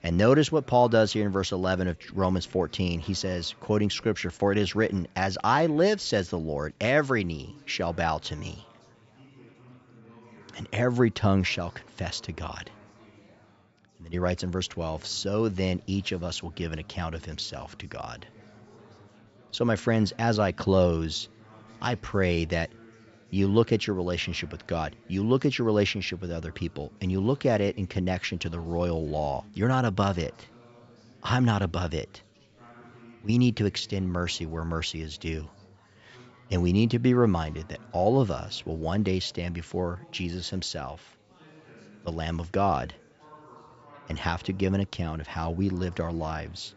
And notice what Paul does here in verse 11 of Romans 14. He says, quoting scripture, for it is written, as I live, says the Lord, every knee shall bow to me. And every tongue shall confess to God. And then he writes in verse 12 so then each of us will give an account of himself to God. So, my friends, as I close, I pray that you look at your relationship with God, you look at your relationship with other people, and you look at it in connection to the royal law. You're not above it. I'm not above it. We need to extend mercy where mercy is due and we need to be reminded that all of us will one day stand before Jesus himself the lamb of god and have to give an account of how we lived our lives